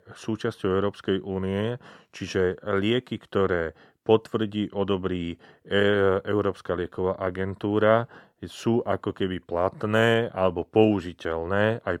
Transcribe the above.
súčasťou Európskej únie, čiže lieky, ktoré potvrdí o dobrý e- Európska lieková agentúra, sú ako keby platné alebo použiteľné aj